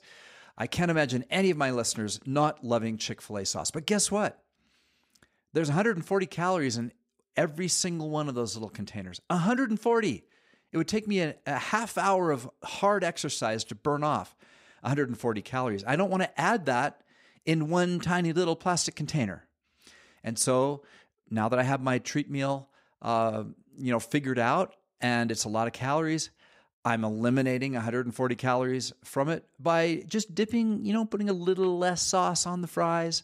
i can't imagine any of my listeners not loving chick-fil-a sauce but guess what there's 140 calories in every single one of those little containers 140 it would take me a, a half hour of hard exercise to burn off 140 calories i don't want to add that in one tiny little plastic container and so now that i have my treat meal uh, you know figured out and it's a lot of calories I'm eliminating 140 calories from it by just dipping, you know, putting a little less sauce on the fries